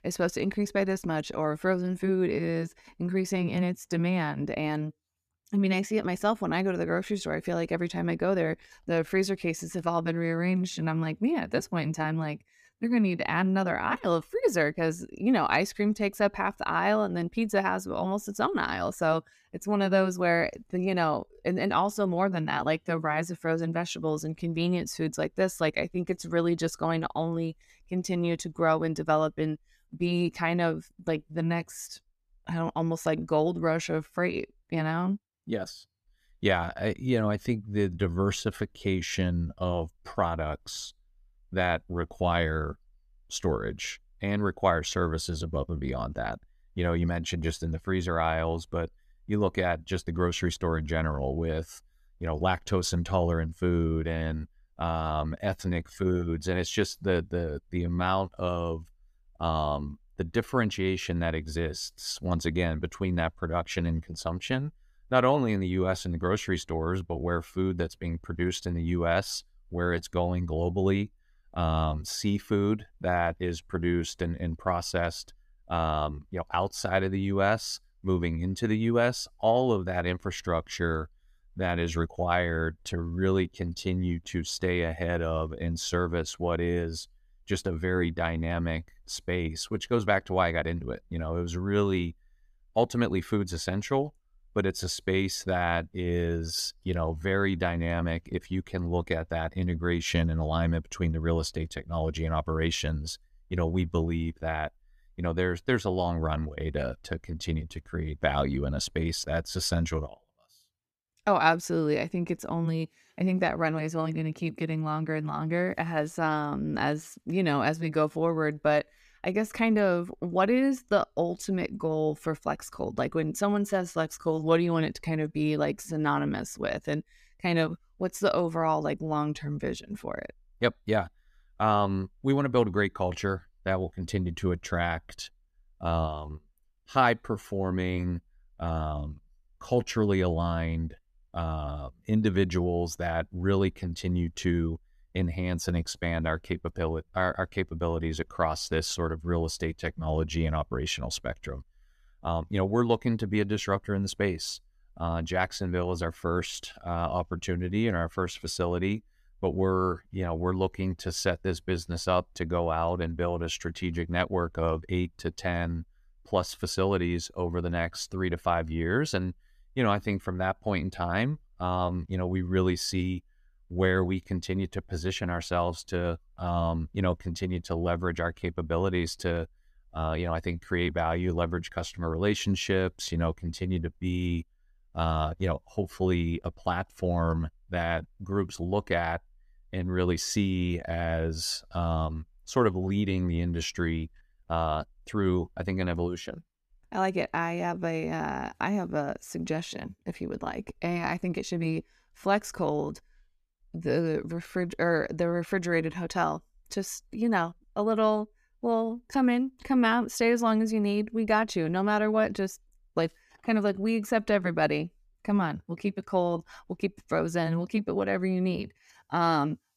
is supposed to increase by this much, or frozen food is increasing in its demand. And I mean, I see it myself when I go to the grocery store. I feel like every time I go there, the freezer cases have all been rearranged. And I'm like, me at this point in time, like, they're going to need to add another aisle of freezer because, you know, ice cream takes up half the aisle and then pizza has almost its own aisle. So it's one of those where, the, you know, and, and also more than that, like the rise of frozen vegetables and convenience foods like this, like, I think it's really just going to only continue to grow and develop and be kind of like the next, I don't almost like gold rush of freight, you know? yes yeah I, you know i think the diversification of products that require storage and require services above and beyond that you know you mentioned just in the freezer aisles but you look at just the grocery store in general with you know lactose intolerant food and um, ethnic foods and it's just the the, the amount of um, the differentiation that exists once again between that production and consumption not only in the U.S. in the grocery stores, but where food that's being produced in the U.S. where it's going globally, um, seafood that is produced and, and processed, um, you know, outside of the U.S. moving into the U.S., all of that infrastructure that is required to really continue to stay ahead of and service what is just a very dynamic space. Which goes back to why I got into it. You know, it was really ultimately food's essential but it's a space that is, you know, very dynamic if you can look at that integration and alignment between the real estate technology and operations, you know, we believe that, you know, there's there's a long runway to to continue to create value in a space that's essential to all of us. Oh, absolutely. I think it's only I think that runway is only going to keep getting longer and longer as um as, you know, as we go forward, but I guess, kind of, what is the ultimate goal for Flex Cold? Like, when someone says Flex Cold, what do you want it to kind of be like synonymous with? And kind of, what's the overall like long term vision for it? Yep. Yeah. Um, we want to build a great culture that will continue to attract um, high performing, um, culturally aligned uh, individuals that really continue to. Enhance and expand our our capabilities across this sort of real estate technology and operational spectrum. Um, you know, we're looking to be a disruptor in the space. Uh, Jacksonville is our first uh, opportunity and our first facility, but we're, you know, we're looking to set this business up to go out and build a strategic network of eight to ten plus facilities over the next three to five years. And you know, I think from that point in time, um, you know, we really see where we continue to position ourselves to, um, you know, continue to leverage our capabilities to, uh, you know, I think create value, leverage customer relationships, you know, continue to be, uh, you know, hopefully a platform that groups look at and really see as um, sort of leading the industry uh, through, I think, an evolution. I like it. I have, a, uh, I have a suggestion, if you would like, and I think it should be Flexcold. The refriger or the refrigerated hotel, just you know, a little. well, come in, come out, stay as long as you need. We got you, no matter what. Just like, kind of like, we accept everybody. Come on, we'll keep it cold. We'll keep it frozen. We'll keep it whatever you need. Um,